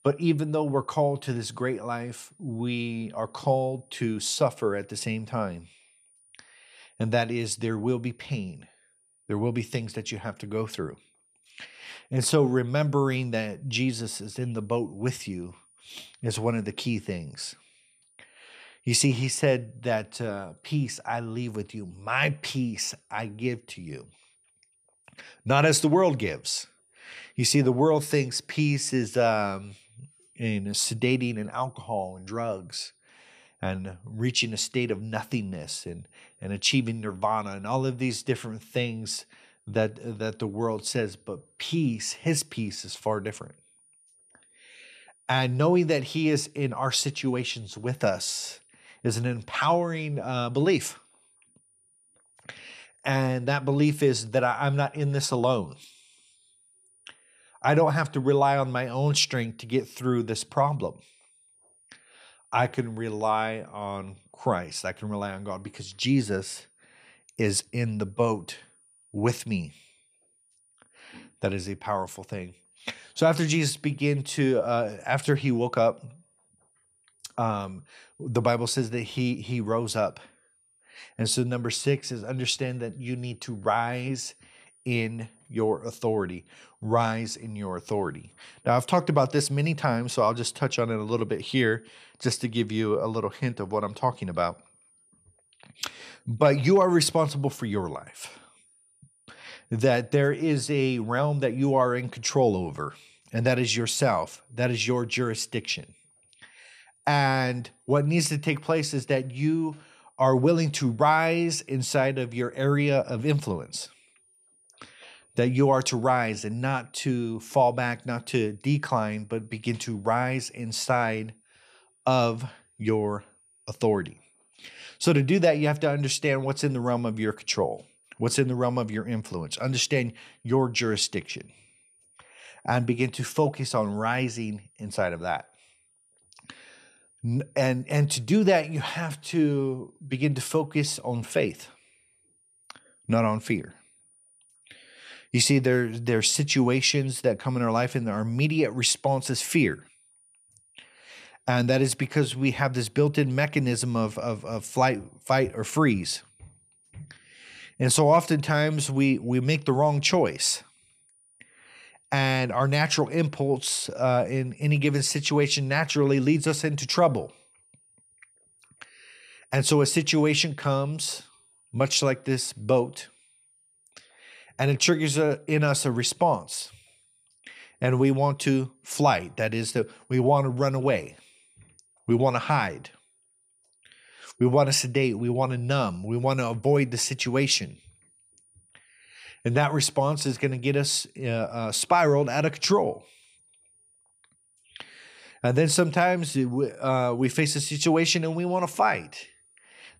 but even though we're called to this great life we are called to suffer at the same time and that is there will be pain there will be things that you have to go through and so remembering that jesus is in the boat with you is one of the key things you see he said that uh, peace i leave with you my peace i give to you not as the world gives. You see, the world thinks peace is um, in sedating and alcohol and drugs and reaching a state of nothingness and, and achieving nirvana and all of these different things that, that the world says. But peace, his peace, is far different. And knowing that he is in our situations with us is an empowering uh, belief. And that belief is that I'm not in this alone. I don't have to rely on my own strength to get through this problem. I can rely on Christ. I can rely on God because Jesus is in the boat with me. That is a powerful thing. So after Jesus began to, uh, after he woke up, um, the Bible says that he he rose up. And so, number six is understand that you need to rise in your authority. Rise in your authority. Now, I've talked about this many times, so I'll just touch on it a little bit here just to give you a little hint of what I'm talking about. But you are responsible for your life, that there is a realm that you are in control over, and that is yourself, that is your jurisdiction. And what needs to take place is that you are willing to rise inside of your area of influence that you are to rise and not to fall back not to decline but begin to rise inside of your authority so to do that you have to understand what's in the realm of your control what's in the realm of your influence understand your jurisdiction and begin to focus on rising inside of that and, and to do that, you have to begin to focus on faith, not on fear. You see, there, there are situations that come in our life, and our immediate response is fear. And that is because we have this built in mechanism of, of, of flight, fight, or freeze. And so oftentimes we, we make the wrong choice. And our natural impulse uh, in any given situation naturally leads us into trouble, and so a situation comes, much like this boat, and it triggers a, in us a response, and we want to flight. That is, the, we want to run away, we want to hide, we want to sedate, we want to numb, we want to avoid the situation. And that response is going to get us uh, uh, spiraled out of control. And then sometimes we, uh, we face a situation and we want to fight.